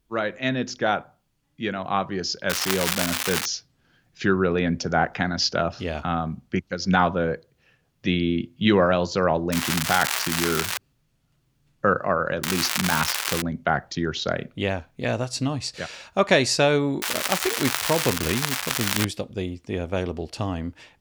Right. And it's got, you know, obvious SEO benefits if you're really into that kind of stuff. Yeah. Um, because now the the urls are all linking back to your or are at least masked to link back to your site yeah yeah that's nice yeah. okay so i think we probably we probably used up the the available time